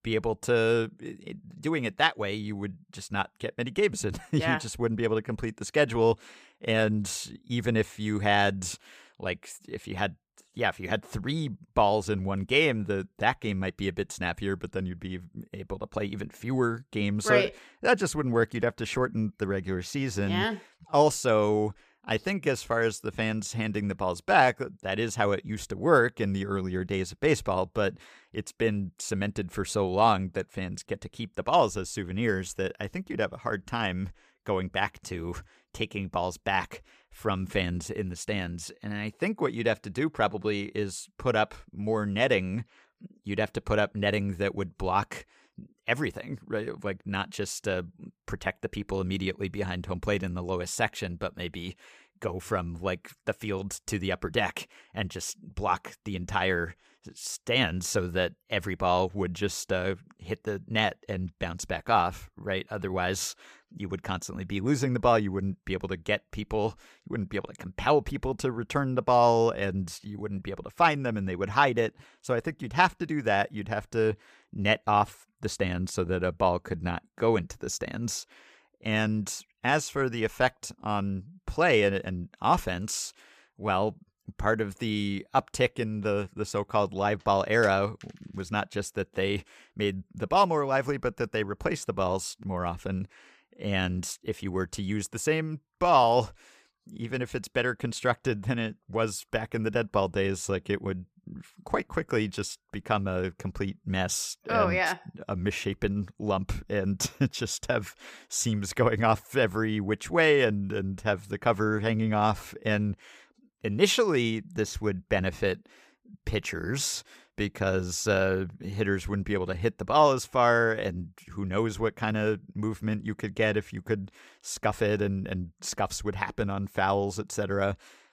be able to doing it that way, you would just not get many games in. Yeah. you just wouldn't be able to complete the schedule. And even if you had like if you had yeah, if you had three balls in one game, the that game might be a bit snappier, but then you'd be able to play even fewer games. Right. So that just wouldn't work. You'd have to shorten the regular season. Yeah. Also I think as far as the fans handing the balls back, that is how it used to work in the earlier days of baseball. But it's been cemented for so long that fans get to keep the balls as souvenirs that I think you'd have a hard time going back to taking balls back from fans in the stands. And I think what you'd have to do probably is put up more netting. You'd have to put up netting that would block everything, right? Like, not just a protect the people immediately behind home plate in the lowest section, but maybe. Go from like the field to the upper deck and just block the entire stand so that every ball would just uh, hit the net and bounce back off, right? Otherwise, you would constantly be losing the ball. You wouldn't be able to get people, you wouldn't be able to compel people to return the ball and you wouldn't be able to find them and they would hide it. So I think you'd have to do that. You'd have to net off the stand so that a ball could not go into the stands. And as for the effect on play and, and offense, well, part of the uptick in the, the so called live ball era was not just that they made the ball more lively, but that they replaced the balls more often. And if you were to use the same ball, even if it's better constructed than it was back in the dead ball days, like it would quite quickly just become a complete mess. And oh yeah. A misshapen lump and just have seams going off every which way and and have the cover hanging off. And initially this would benefit pitchers because uh hitters wouldn't be able to hit the ball as far and who knows what kind of movement you could get if you could scuff it and and scuffs would happen on fouls, etc.